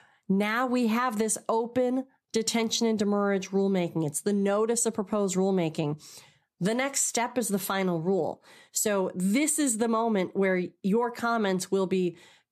Now we have this open detention and demurrage rulemaking. It's the notice of proposed rulemaking the next step is the final rule so this is the moment where your comments will be